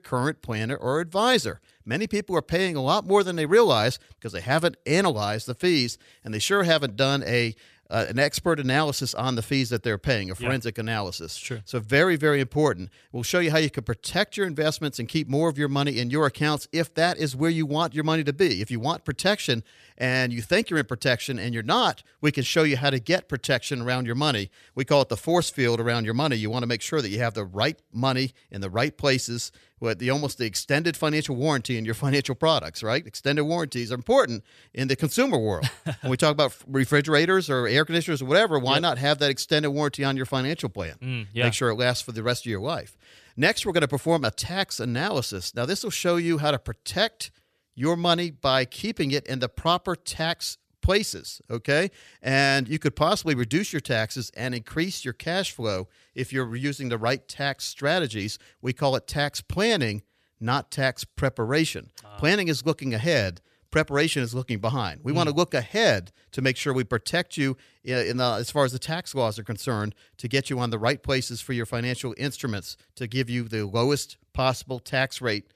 current planner or advisor. Many people are paying a lot more than they realize because they haven't analyzed the fees, and they sure haven't done a uh, an expert analysis on the fees that they're paying, a forensic yep. analysis. Sure. So, very, very important. We'll show you how you can protect your investments and keep more of your money in your accounts if that is where you want your money to be. If you want protection and you think you're in protection and you're not, we can show you how to get protection around your money. We call it the force field around your money. You want to make sure that you have the right money in the right places with the almost the extended financial warranty in your financial products, right? Extended warranties are important in the consumer world. when we talk about refrigerators or air. Conditioners or whatever, why yep. not have that extended warranty on your financial plan? Mm, yeah. Make sure it lasts for the rest of your life. Next, we're going to perform a tax analysis. Now, this will show you how to protect your money by keeping it in the proper tax places. Okay. And you could possibly reduce your taxes and increase your cash flow if you're using the right tax strategies. We call it tax planning, not tax preparation. Uh-huh. Planning is looking ahead. Preparation is looking behind. We mm. want to look ahead to make sure we protect you in the, as far as the tax laws are concerned to get you on the right places for your financial instruments to give you the lowest possible tax rate